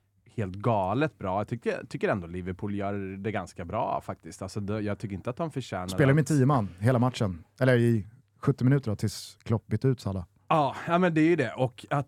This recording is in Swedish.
Helt galet bra. Jag tycker, tycker ändå Liverpool gör det ganska bra faktiskt. Alltså då, jag tycker inte att de förtjänar spelar det. Spelar med tio man hela matchen, eller i 70 minuter då, tills Klopp byter ut Salla. Ja, men det är ju det. Och